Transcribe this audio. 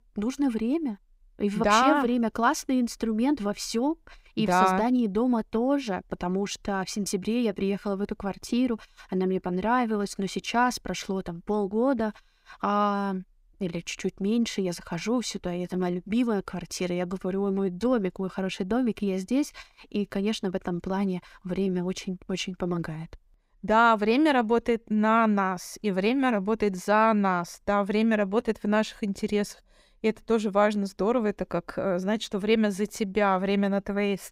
нужно время. И вообще да. время — классный инструмент во всем и да. в создании дома тоже, потому что в сентябре я приехала в эту квартиру, она мне понравилась, но сейчас прошло там полгода, а... или чуть-чуть меньше, я захожу сюда, и это моя любимая квартира, я говорю, ой, мой домик, мой хороший домик, и я здесь. И, конечно, в этом плане время очень-очень помогает. Да, время работает на нас, и время работает за нас, да, время работает в наших интересах. И это тоже важно, здорово, это как знать, что время за тебя, время на твоей